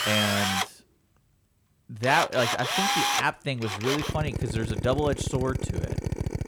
And that, like, I think the app thing was really funny because there's a double edged sword to it.